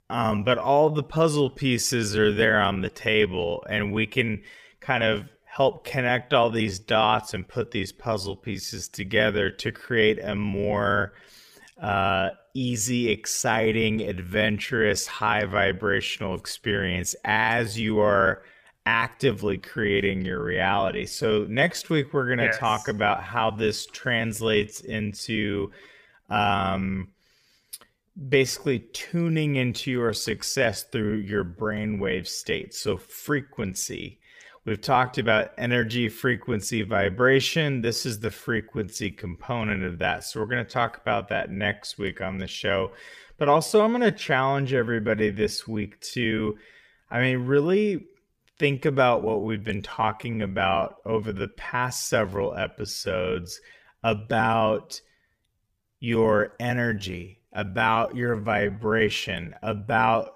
Um, but all the puzzle pieces are there on the table, and we can kind of help connect all these dots and put these puzzle pieces together to create a more uh, easy, exciting, adventurous, high vibrational experience as you are actively creating your reality. So, next week, we're going to yes. talk about how this translates into. Um, Basically, tuning into your success through your brainwave state. So, frequency. We've talked about energy, frequency, vibration. This is the frequency component of that. So, we're going to talk about that next week on the show. But also, I'm going to challenge everybody this week to, I mean, really think about what we've been talking about over the past several episodes about. Your energy, about your vibration, about